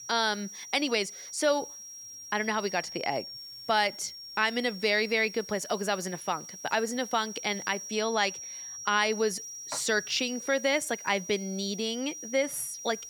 um anyways, so I don't know how we got to the egg, but I'm in a very very good place. Oh, cuz I was in a funk. But I was in a funk and I feel like I was searching for this. Like I've been needing this like